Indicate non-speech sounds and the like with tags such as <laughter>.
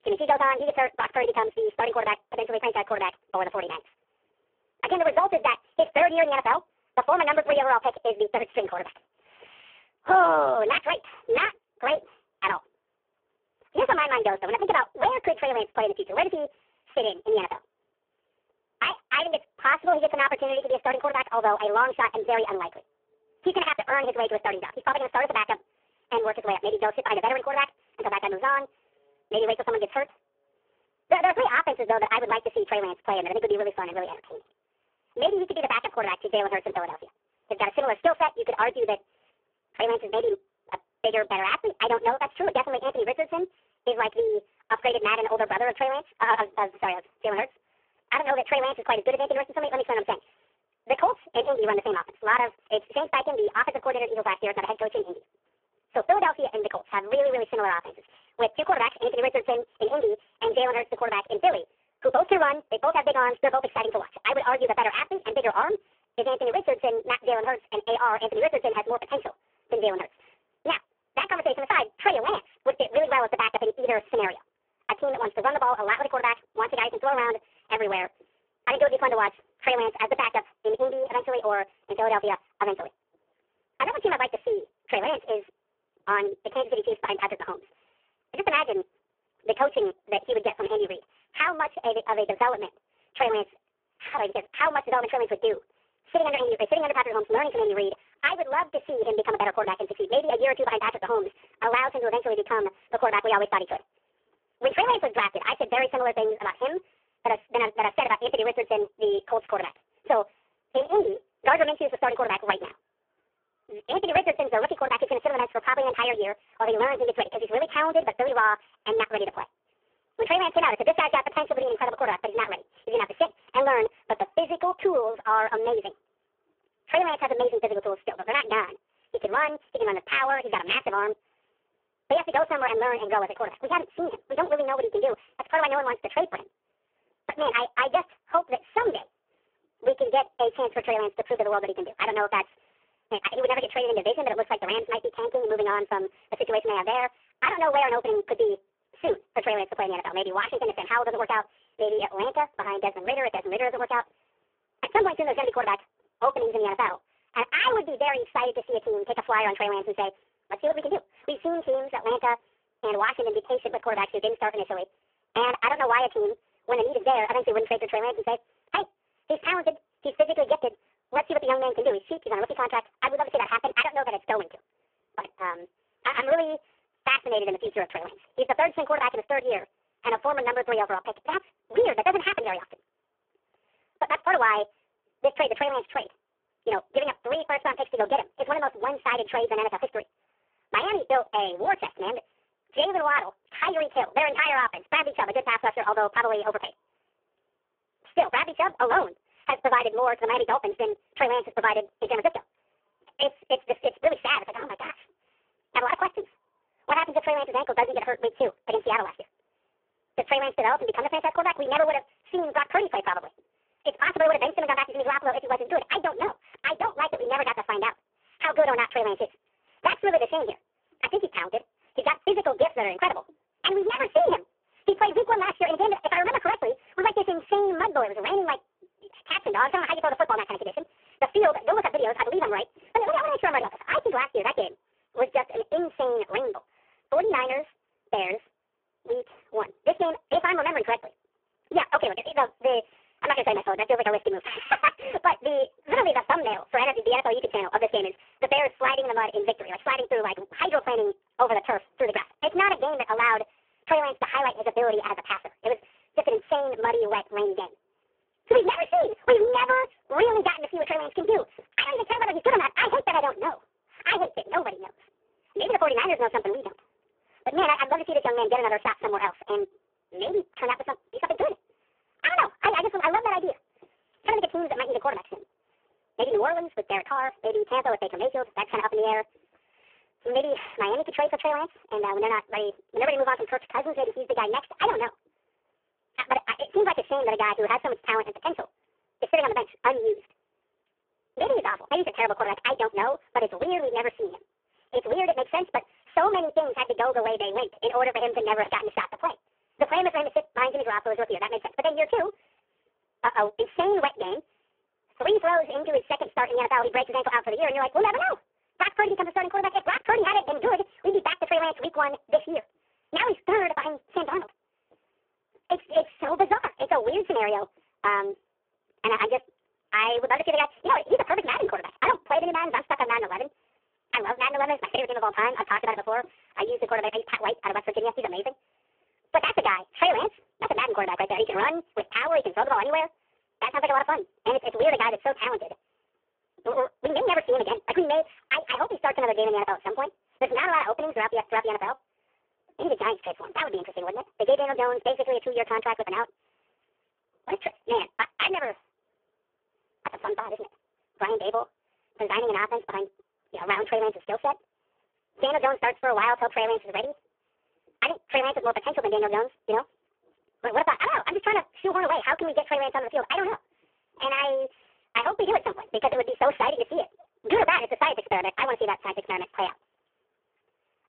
Jimmy G goes on, he gets hurt, Brock Purdy becomes the starting quarterback, potentially franchise quarterback for the 49ers. Again, the result is that his third year in the NFL, the former number three overall pick is the third-string quarterback. Oh, not great, not great at all. Here's where my mind goes, though, when I think about where could Trey Lance play in the future. Where does he fit in in the NFL? I I think it's possible he gets an opportunity to be a starting quarterback, although a long shot and very unlikely. He's going to have to earn his way to a starting job. He's probably going to start as a backup and work his way up. Maybe go sit behind a veteran quarterback until that guy moves on. Maybe wait till someone gets hurt. There there are three offenses though that I would like to see Trey Lance play in that I think would be really fun and really entertaining. Maybe he could be the backup quarterback to Jalen Hurts in Philadelphia. They've got a similar skill set. You could argue that Trey Lance is maybe a bigger, better athlete. I don't know if that's true. But definitely Anthony Richardson is like the Upgraded Madden older brother of Trey Lance uh, of, of sorry of Jalen Hurts. I don't know that Trey Lance is quite as good as Anthony Richardson. Let me, let me explain what I'm saying. The Colts and Indy run the same offense. A lot of it's Shane Steichen, the offensive coordinator of the Eagles last year, is now the head coach in Indy. So Philadelphia and the Colts have really really similar offenses, with two quarterbacks: Anthony Richardson in Indy and Jalen Hurts, the quarterback in Philly. Who both can run, they both have big arms, they're both exciting to watch. I would argue the better athlete and bigger arm is Anthony Richardson, not Jalen Hurts, and AR, Anthony Richardson has more potential than Jalen Hurts. Now, that conversation aside, Trey Lance would fit really well as the backup in either scenario. A team that wants to run the ball a lot with a quarterback, wants a guy who can throw around everywhere. I think it would be fun to watch Trey Lance as the backup in Indy eventually or in Philadelphia eventually. Another team I'd like to see Trey Lance is on the Kansas City Chiefs behind Patrick Mahomes. Just imagine the coaching that he would get from Andy Reid. How much of a development Trey Lance how do I even say this? How much development Trey Lance would do sitting under Andy or sitting under Patrick Mahomes, learning from Andy Reid I would love to see him become a better quarterback and succeed. Maybe a year or two behind Patrick Mahomes allows him to eventually become the quarterback we always thought he could. When Trey Lance was drafted, I said very similar things about him that I've, that I've said about Anthony Richardson, the Colts quarterback. So in Indy, Gardner Minshew is the starting quarterback right now. Anthony Richardson's the rookie quarterback who's going to sit on the bench for probably an entire year well he learns and gets ready because he's really talented but really raw and not ready to play when trey lance came out i said this guy's got potential to be an incredible quarterback but he's not ready he's going to have to sit and learn but the physical tools are amazing trey lance has amazing physical tools still but they're not gone he can run he can run with power he's got a massive arm but he has to go somewhere and learn and grow as a quarterback. We haven't seen him. We don't really know what he can do. That's part of why no one wants to trade for him. But man, I I just hope that someday we can get a chance for Trey Lance to prove to the world what he can do. I don't know if that's man. I, he would never get traded in division, but it looks like the Rams might be tanking and moving on from the situation they have there. I don't know where an opening could be soon for Trey Lance to play in the NFL. Maybe Washington to Sam Howell doesn't work out. Maybe Atlanta behind Desmond Ritter if Desmond Ritter doesn't work out. At some point soon, there's gonna be quarterback openings in the NFL. And I would be very excited to see a team take a flyer on Trey Lance and say, let's see what we can do. We've seen teams, Atlanta and Washington, be patient with quarterbacks who didn't start initially. And I don't know why a team, when the need is there, eventually wouldn't trade for Trey Lance and say, hey, he's talented, he's physically gifted. Let's see what the young man can do. He's cheap. He's on a rookie contract. I would love to see that happen. I don't know that it's going to, but um, I, I'm really fascinated in the future of Trey Lance. He's the third string quarterback in his third year and a former number three overall pick. That's weird. That doesn't happen very often. But that's part of why this trade, the Trey Lance trade, you know, giving up three first round picks to go get him is one of the most one sided trades in NFL history. Miami built a war chest, man. Jalen Waddle, Tyreek Hill, their entire offense. Bradley Chubb, a good pass rusher, although probably overpaid. Still, Bradley Chubb alone has provided more to the Miami Dolphins than Trey Lance has provided in San Francisco. It's, it's just it's really sad. It's like oh my gosh, I have a lot of questions. What happens if Trey Lance's ankle doesn't get hurt week two against Seattle last year? Does Trey Lance develop and become the franchise quarterback? We never would have seen Brock Purdy play, probably. It's possible they would have benched him and gone back to Jimmy Garoppolo if he wasn't good. I don't know. I don't like that we never got to find out how good or not Trey Lance is. That's really the shame here. I think he's talented, he's got physical gifts that are incredible, and we've never seen him. He played week one last year in a game that, if I remember correctly, was like this insane mud bull. It was raining like. Cats and dogs. I don't know how you throw the football in that kind of condition. The field, go look up videos. I believe I'm right. Let me, let me, I want to make sure I'm right about this. I think last year that game was just an insane rainbow. 49ers, Bears, week one. This game, if I'm remembering correctly. Yeah. Okay. Look, the, the, I'm not going to show you my phone. That feels like a risky move. <laughs> but the, literally the thumbnail for N- the NFL YouTube channel of this game is, the Bears sliding in the mud in victory, like sliding through, like hydroplaning over the turf through the grass. It's not a game that allowed Trey Lance to highlight his ability as a passer. It was just an insane, muddy, wet, rainy game. So we've never seen, we've never really gotten to see what Trey Lance can do. I don't even care whether he's good or not. I hate that I don't know. I hate that nobody knows. Maybe the 49ers know something we don't. But man, I'd love to see this young man get another shot somewhere else and maybe turn out to some be something good. I don't know. I I just I love that idea. I'm trying to think of teams that might need a quarterback soon. Maybe New Orleans with Derek Carr. Maybe Tampa with Baker Mayfield. That's kind of up in the air. Maybe Miami could trade for Trey Lance, and uh, when they're not ready, when they're ready to move on from Kirk Cousins, maybe he's the guy next. I don't know. Uh, but it, I, it seems like a shame that a guy who has so much talent and potential is sitting on the bench unused. Maybe he's awful. Maybe he's a terrible quarterback. I don't know. But it's weird. We've never seen him. It's weird. It makes sense. But so many things had to go the way they went in order for him to never have gotten a shot to play. The plan was for him to sit behind Jimmy Garoppolo as a rookie, or that made sense. But then year two, a, a insane wet game. Three throws into his second start in the NFL, he breaks his ankle out for the year, and you're like, "We'll never know." Brock Purdy becomes a starting quarterback. If Brock Purdy hadn't been good, we'd be back to Trey Lance Week One this year. Now he's third behind Sam Darnold. It's it's so bizarre. It's a weird scenario, um, and I, I'm just I would love to see the guy. You know, he's a perfect Madden quarterback. I don't play the new Maddens. I'm stuck on Madden Eleven. I love Madden Eleven. It's my favorite game of all time. I've talked about it before. I use the quarterback. I use Pat White out of West Virginia. He's amazing. But that's a guy, Trey Lance. That's a Madden quarterback right there. He can run with power. He can throw the ball anywhere. That sounds like a lot of fun. And it's it's weird. A guy that's so talented, we may never see him again. Like we may. I I hope he starts another game in the NFL at some point. There's not a lot of openings throughout the throughout the NFL maybe the giants trade for him that would be interesting wouldn't it they gave daniel jones basically a two-year contract with an out what if Tra- man I- i've never that's a fun thought isn't it brian dable designing an offense behind you know around trey lance's skill set daniel jones starts for a while till trey lance is ready i think trey lance has more potential than daniel jones you know but what a thought i don't know i'm just trying to shoehorn away how can we get trey lance onto the field i don't know and i i hope we do at some point because it would be so exciting to see it good or bad it's a science experiment i want to see that science experiment play out